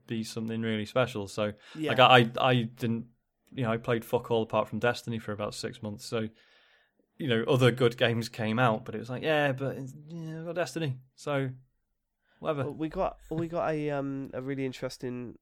be something really special. So, yeah. I, got, I, I, didn't, you know, I played fuck all apart from Destiny for about six months. So, you know, other good games came out, but it was like, yeah, but it's, yeah, I've got Destiny. So, whatever. Well, we got we got a um, a really interesting